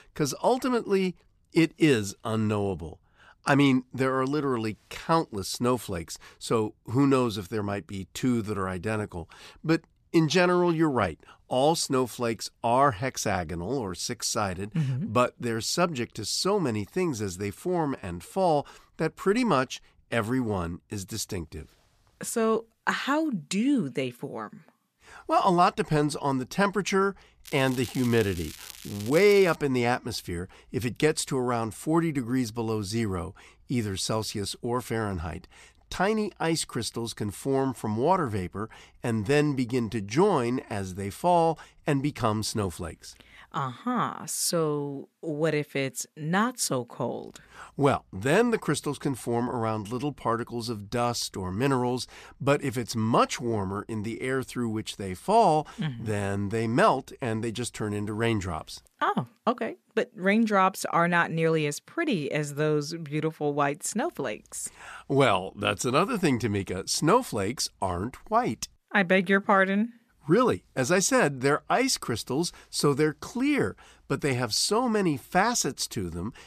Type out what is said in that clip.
ultimately, it is unknowable. I mean, there are literally countless snowflakes, so who knows if there might be two that are identical. But in general, you're right. All snowflakes are hexagonal or six sided, mm-hmm. but they're subject to so many things as they form and fall that pretty much every one is distinctive. So, how do they form? Well, a lot depends on the temperature and the humidity. Way up in the atmosphere, if it gets to around 40 degrees below zero, either Celsius or Fahrenheit, Tiny ice crystals can form from water vapor and then begin to join as they fall. And become snowflakes. Uh huh. So, what if it's not so cold? Well, then the crystals can form around little particles of dust or minerals. But if it's much warmer in the air through which they fall, mm-hmm. then they melt and they just turn into raindrops. Oh, okay. But raindrops are not nearly as pretty as those beautiful white snowflakes. Well, that's another thing, Tamika snowflakes aren't white. I beg your pardon. Really, as I said, they're ice crystals, so they're clear, but they have so many facets to them